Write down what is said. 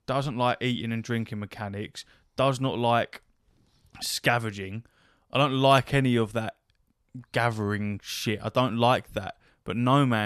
doesn't like eating and drinking mechanics, does not like scavenging. I don't like any of that gathering shit. I don't like that, but No